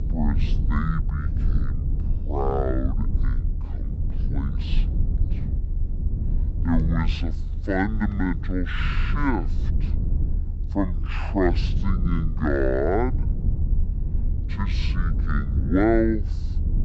They became proud and complacent. There was a fundamental shift from trusting in God to seeking wealth,